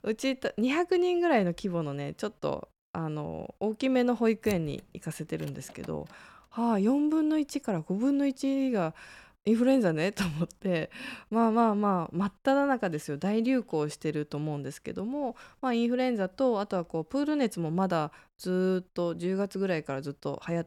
うちと200人ぐらいの規模のねちょっとあの大きめの保育園に行かせてるんですけど、はあ4分の1から5分の1がインフルエンザねと思って まあまあまあ真、ま、っ只中ですよ大流行してると思うんですけども、まあ、インフルエンザとあとはこうプール熱もまだずっと10月ぐらいからずっと流